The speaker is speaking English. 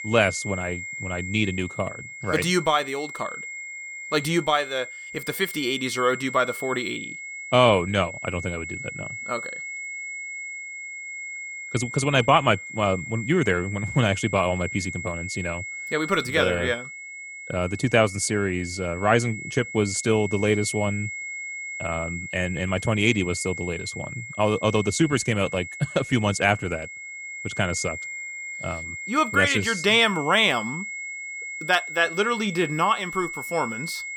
less when I when I need a new card. Right? But do you buy the old card? Like, do you buy the, if the 5080s are row? do you buy the 4080? Oh, no. I don't think I would do that, no. Okay. Because cause when I bought my, well, when you were there, when when I actually bought all my PC components, you know. Yeah, we put it together, the, yeah. Uh, the 2000 series uh, Ryzen chip was still the latest one. Um, and, and my 2080 was still the latest one. Although the Supers came out, like, a few months after that, which kind of sucked. Um, you upgraded Recess, your damn RAM. That that literally did not improve performance.